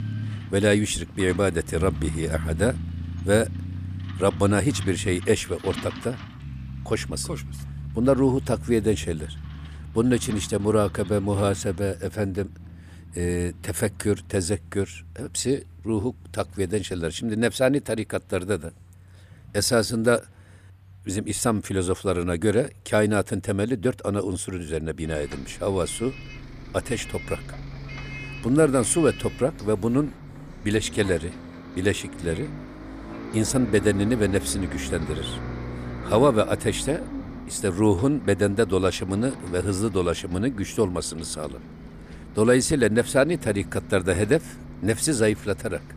Ve la bi ibadeti rabbihi ehada ve Rabbına hiçbir şey eş ve ortakta koşmasın. koşmasın. Bunlar ruhu takviye eden şeyler. Bunun için işte murakabe, muhasebe, efendim e, tefekkür, tezekkür hepsi ruhu takviye eden şeyler. Şimdi nefsani tarikatlarda da esasında bizim İslam filozoflarına göre kainatın temeli dört ana unsurun üzerine bina edilmiş. Hava, su, ateş, toprak. Bunlardan su ve toprak ve bunun bileşkeleri, bileşikleri insan bedenini ve nefsini güçlendirir. Hava ve ateşte işte ruhun bedende dolaşımını ve hızlı dolaşımını güçlü olmasını sağlar. Dolayısıyla nefsani tarikatlarda hedef nefsi zayıflatarak